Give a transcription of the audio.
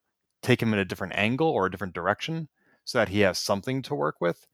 take him in a different angle or a different direction so that he has something to work with